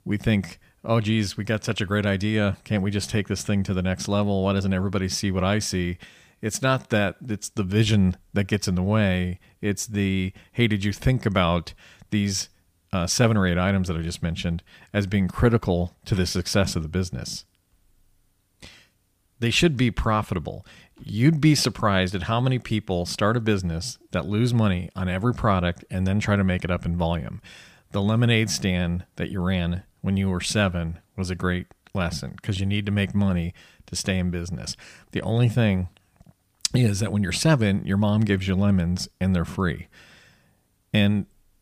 we think, oh, geez, we got such a great idea. Can't we just take this thing to the next level? Why doesn't everybody see what I see? It's not that it's the vision that gets in the way, it's the hey, did you think about these? Uh, seven or eight items that I just mentioned as being critical to the success of the business. They should be profitable. You'd be surprised at how many people start a business that lose money on every product and then try to make it up in volume. The lemonade stand that you ran when you were seven was a great lesson because you need to make money to stay in business. The only thing is that when you're seven, your mom gives you lemons and they're free. And